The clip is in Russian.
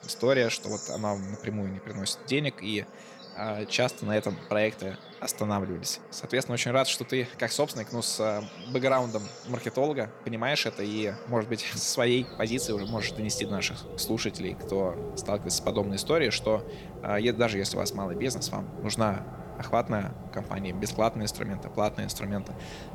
история, что вот она вам напрямую не приносит денег. И часто на этом проекты. Останавливались. Соответственно, очень рад, что ты, как собственник, но с бэкграундом маркетолога понимаешь это и, может быть, со своей позиции уже можешь донести наших слушателей, кто сталкивается с подобной историей, что даже если у вас малый бизнес, вам нужна охватная компания, бесплатные инструменты, платные инструменты.